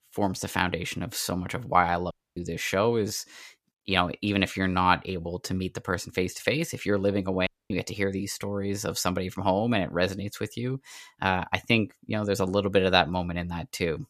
forms the foundation of so much of why I love do this show. Is you know, even if you're not able to meet the person face to face, if you're living away you get to hear these stories of somebody from home and it resonates with you, uh, I think you know, there's a little bit of that moment in that too,